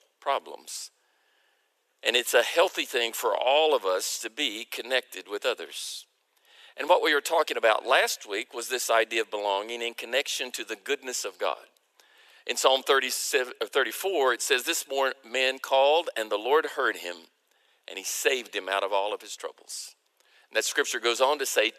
problems. And it's a healthy thing for all of us to be connected with others. And what we were talking about last week was this idea of belonging in connection to the goodness of God. In Psalm 37, or 34, it says, This man called, and the Lord heard him, and he saved him out of all of his troubles that scripture goes on to say